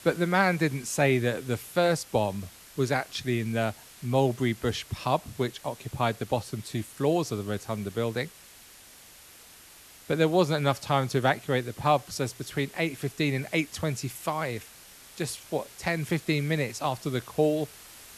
but the man didn't say that the first bomb was actually in the Mulberry Bush Pub, which occupied the bottom two floors of the Rotunda building. But there wasn't enough time to evacuate the pub, so it's between 8.15 and 8.25, just what, 10-15 minutes after the call,